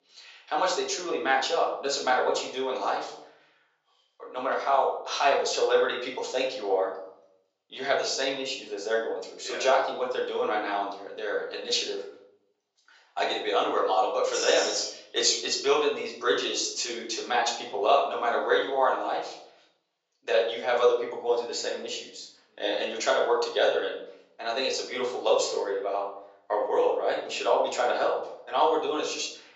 how much they truly match up it doesn't matter what you do in life or no matter how high of a celebrity people think you are you have the same issues as they're going through yeah. so jockey what they're doing right now and in their, their initiative I get to be an underwear model, but for them, it's, it's, it's building these bridges to, to match people up, no matter where you are in life, that you have other people going through the same issues mm-hmm. and, and you're trying to work together. And, and I think it's a beautiful love story about our world, right? We should all be trying to help. And all we're doing is just